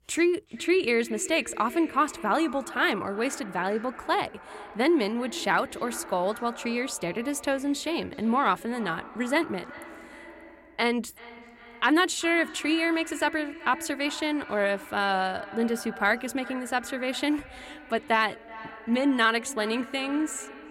Tree, tree Ear's mistakes often cost valuable time or wasted valuable clay. Then Min would shout or scold while Tree Ear stared at his toes in shame and more often than not resentment. And I'm not sure if Tree Ear makes this observation or if uh, Linda Sue Park is making this observation, but that Min not explaining things